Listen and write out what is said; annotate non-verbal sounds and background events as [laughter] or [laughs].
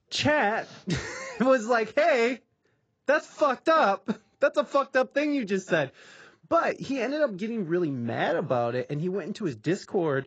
sh- about. Chat [laughs] was like, hey, that's fucked up. That's a fucked up thing you just said, but he ended up getting really mad about it, and he went into his Discord